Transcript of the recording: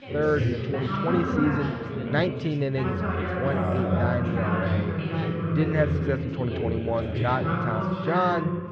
third in the 2020 season, 19 innings, 1.89 ERA. Didn't have success in 2021, got the Tommy John,